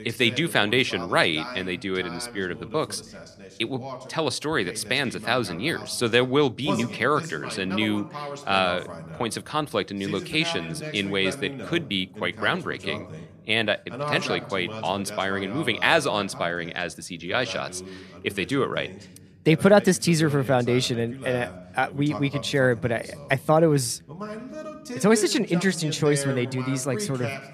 If they do Foundation right and they do it in the spirit of the books, it will tell a story that spans a thousand years. So there will be new characters and new uh, points of conflict and new locations in ways that could be quite groundbreaking and uh, potentially quite inspiring and moving, as inspiring as the CGI shots if they do it right. They put out this teaser for Foundation, and and uh, uh, we we could share it. But I, I thought it was it's always such an interesting choice when they do these like sort of